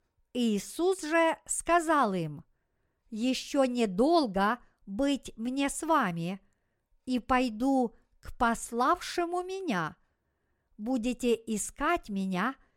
Иисус же сказал им, еще недолго быть мне с вами, и пойду к пославшему меня, будете искать меня,